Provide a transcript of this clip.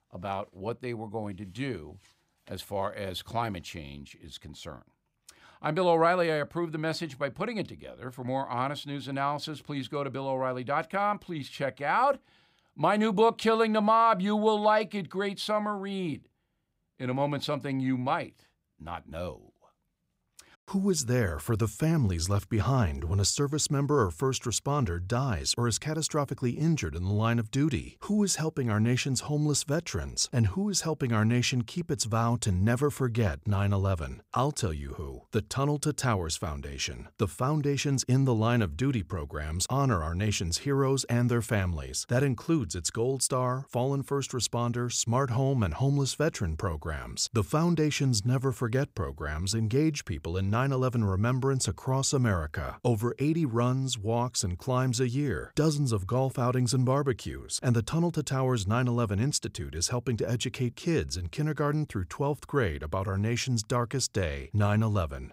about what they were going to do as far as climate change is concerned. I'm Bill O'Reilly. I approve the message by putting it together. For more honest news analysis, please go to billoreilly.com. Please check out my new book, Killing the Mob. You will like it. Great summer read. In a moment, something you might not know. Who is there for the families left behind when a service member or first responder dies or is catastrophically injured in the line of duty? Who is helping our nation's homeless veterans and who is helping our nation keep its vow to never forget 9/11? I'll tell you who: the Tunnel to Towers Foundation. The Foundation's In the Line of Duty programs honor our nation's heroes and their families. That includes its Gold Star Fallen First Responder, Smart Home, and Homeless Veteran programs. The Foundation's Never Forget programs engage people in. 9/11. 9 11 Remembrance Across America. Over 80 runs, walks, and climbs a year. Dozens of golf outings and barbecues. And the Tunnel to Towers 9 11 Institute is helping to educate kids in kindergarten through 12th grade about our nation's darkest day, 9 11.